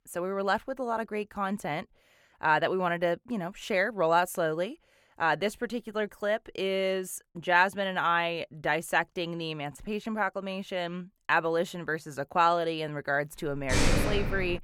so we were left with a lot of great content uh, that we wanted to you know share roll out slowly uh, this particular clip is jasmine and i dissecting the emancipation proclamation abolition versus equality in regards to american slavery